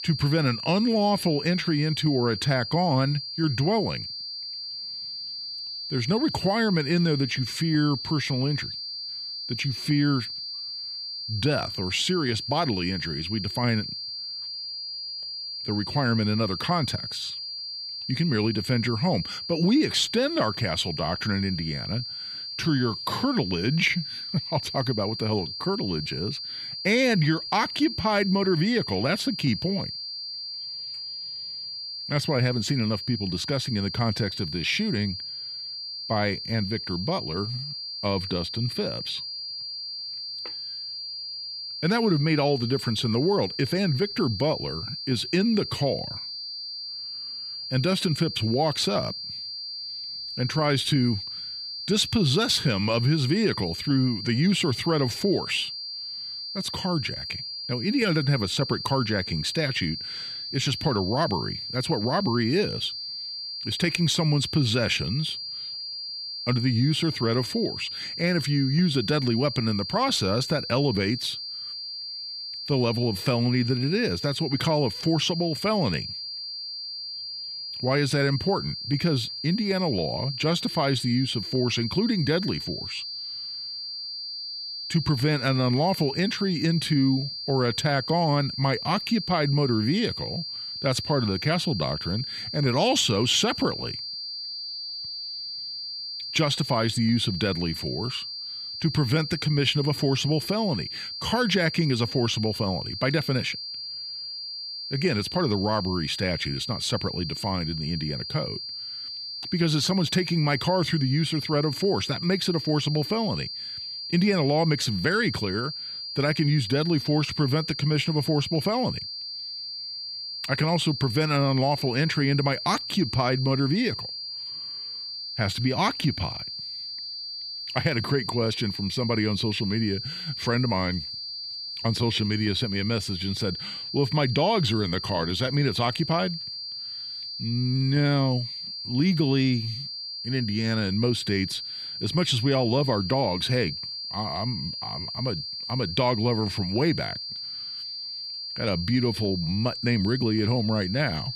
to prevent an unlawful entry into or attack on your dwelling. There's no requirement in there that you fear personal injury, that you fear death or serious bodily injuries. We define the requirement in other contexts. You can merely defend your home. But we extend our castle doctrine in Indiana. To your curtilage i'll talk about what the hell a curtilage is and your occupied motor vehicle that's the key point that's why i haven't seen enough people discussing in the context of this shooting by ann victor butler of dustin phipps and that would have made all the difference in the world if ann victor butler is in the car and dustin phipps walks up and tries to dispossess him of his vehicle through the use or threat of force that's carjacking now indiana doesn't have a separate carjacking statute it's just part of robbery that's what robbery is it's taking someone's possessions under the use or threat of force and if you use a deadly weapon in the process that elevates the level of felony that it is that's what we call a forcible felony why is that important? Because Indiana law justifies the use of force, including deadly force, to prevent an unlawful entry into or attack on my occupied motor vehicle. That's part of the Castle Doctrine. And it also separately justifies the use of deadly force to prevent the commission of a forcible felony. Carjacking is a forcible felony by definition again, it's part of the robbery statute. it's not separately defined in the indiana code. because if someone's taking my car through the use or threat of force, that makes it a forcible felony. indiana law makes it very clear that i can use deadly force to prevent the commission of a forcible felony. i can also prevent an unlawful entry into my occupied motor vehicle. has to be occupied. i had a great question from somebody on social media, a friend of mine. On social media, sent me a message and said, "Well, if my dogs are in the car, does that mean it's occupied?" No, legally in Indiana and most states. As much as we all love our dogs, hey, I'm, I'm I'm a I'm a dog lover from way back. Got a beautiful mutt named Wrigley at home right now.